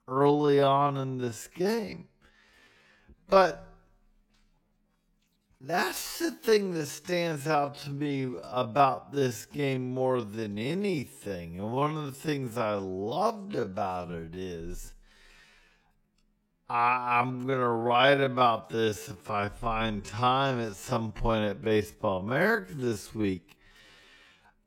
early on in this game. But that's the thing that stands out to me about this game more than anything. And one of the things I loved about it is. I'm gonna write about this if I find time at some point at baseball America this week.